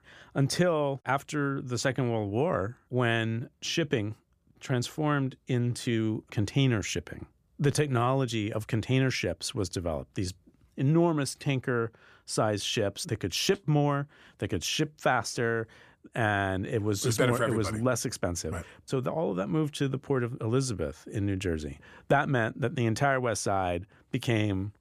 until after the Second World War when shipping transformed into container shipping. The technology of container ships was developed. These... Enormous tanker-sized ships that could ship more, that could ship faster, and it was, just it, was more, it was less expensive. Right. So the, all of that moved to the port of Elizabeth in New Jersey. That meant that the entire West Side became